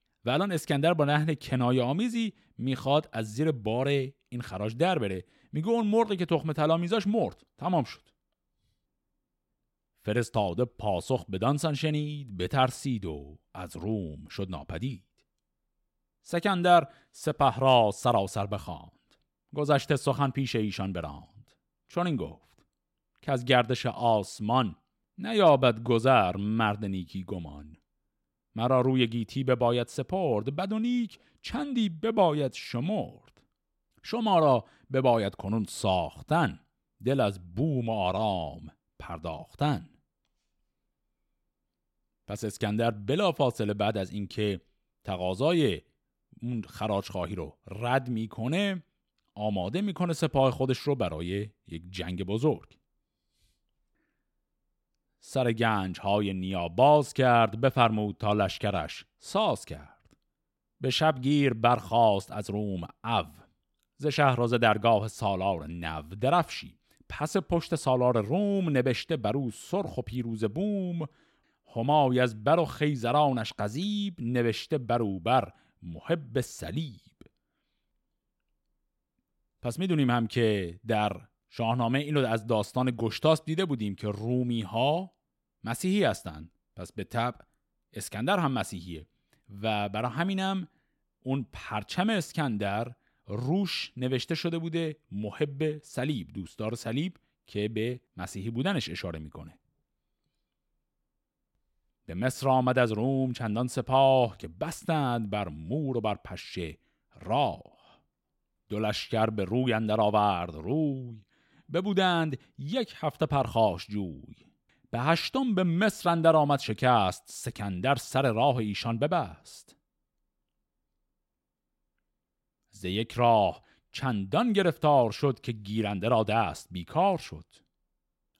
و الان اسکندر با نحن کنایه آمیزی میخواد از زیر بار این خراج در بره میگه اون مرغی که تخم طلا میزاش مرد تمام شد فرستاده پاسخ به دانسان شنید بترسید و از روم شد ناپدید سکندر سپه را سراسر بخاند گذشته سخن پیش ایشان براند چون این گفت که از گردش آسمان نیابد گذر مرد نیکی گمان مرا روی گیتی به باید سپرد بدونیک چندی بباید باید شمرد شما را به باید کنون ساختن دل از بوم و آرام پرداختن پس اسکندر بلا فاصله بعد از اینکه تقاضای اون خراج خواهی رو رد میکنه آماده میکنه سپاه خودش رو برای یک جنگ بزرگ سر گنج های نیا باز کرد بفرمود تا لشکرش ساز کرد به شب گیر برخواست از روم او ز شهر روز درگاه سالار نو درفشی پس پشت سالار روم نبشته او سرخ و پیروز بوم هماوی از بر و خیزرانش قذیب نوشته بر و بر محب سلیب پس میدونیم هم که در شاهنامه اینو از داستان گشتاس دیده بودیم که رومی ها مسیحی هستند پس به طب اسکندر هم مسیحیه و برای همینم اون پرچم اسکندر روش نوشته شده بوده محب سلیب دوستدار سلیب که به مسیحی بودنش اشاره می کنه به مصر آمد از روم چندان سپاه که بستند بر مور و بر پشه راه دو لشکر به روی اندر آورد روی ببودند یک هفته پرخاش جوی به هشتم به مصر اندر آمد شکست سکندر سر راه ایشان ببست ز یک راه چندان گرفتار شد که گیرنده را دست بیکار شد